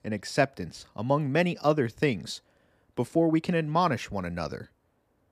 and acceptance among many other things before we can admonish one another